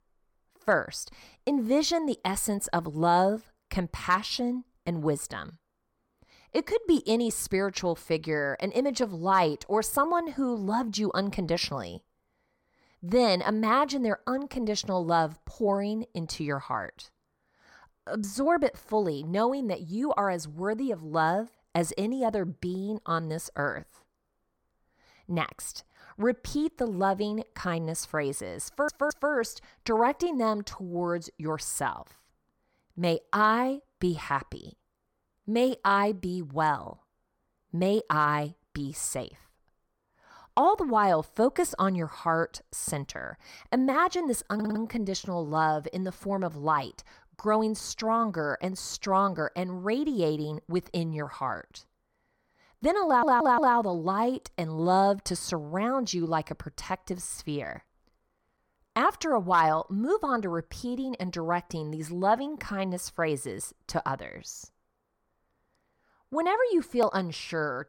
First, envision the essence of love, compassion, and wisdom. It could be any spiritual figure, an image of light, or someone who loved you unconditionally. Then, imagine their unconditional love pouring into your heart. Absorb it fully, knowing that you are as worthy of love as any other being on this earth. Next, repeat the loving kindness phrases, first directing them towards yourself. May I be happy. May I be well. May I be safe. All the while, focus on your heart center. Imagine this unconditional love in the form of light growing stronger and stronger and radiating within your heart. Then allow the light and love to surround you like a protective sphere. After a while, move on to repeating and directing these loving kindness phrases to others. Whenever you feel unsure